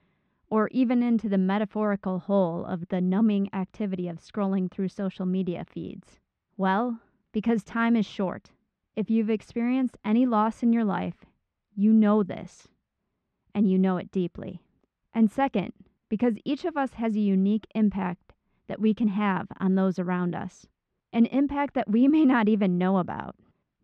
Or even into the metaphorical hole of the numbing activity of scrolling through social media feeds? Well, because time is short. If you've experienced any loss in your life, you know this, and you know it deeply. And second, because each of us has a unique impact that we can have on those around us, an impact that we may not even know about.